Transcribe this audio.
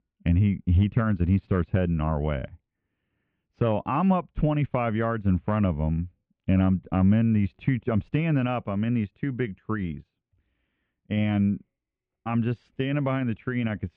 And he he turns and he starts heading our way so i'm up 25 yards in front of him and i'm i'm in these two i'm standing up i'm in these two big trees and i'm just standing behind the tree and i can